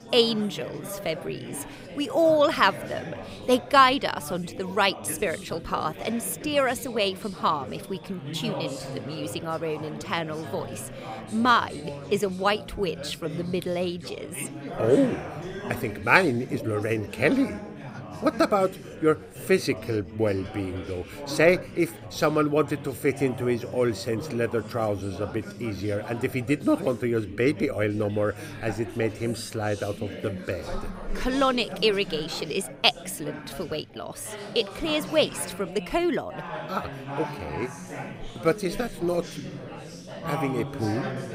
Angels, Febrise. We all have them. They guide us onto the right spiritual path and steer us away from harm if we can tune into them using our own internal voice. Mine is a white witch from the Middle Ages. Oh, I think mine is Lorraine Kelly. What about your physical well-being, though? Say, if someone wanted to fit into his all-sense leather trousers a bit easier, and if he did not want to use baby oil no more as it made him slide out of the bed. Colonic irrigation is excellent for weight loss. It clears waste from the colon. Ah, OK. But is that not having a poo?